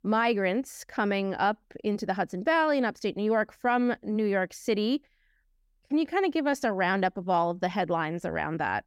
migrants coming up into the Hudson Valley in upstate New York from New York City. Can you kind of give us a roundup of all of the headlines around that?